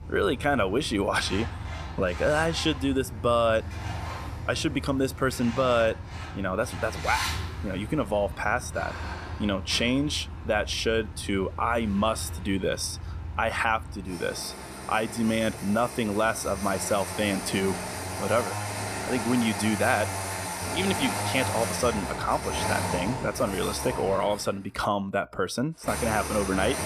really kind of wishy washy, like I should do this, but. I should become this person, but, you know, that's that's whack. You know, you can evolve past that. You know, change that should to I must do this. I have to do this. I demand nothing less of myself than to whatever. I think when you do that, even if you can't all of a sudden accomplish that thing, that's unrealistic or all of a sudden become that person, it's not going to happen overnight.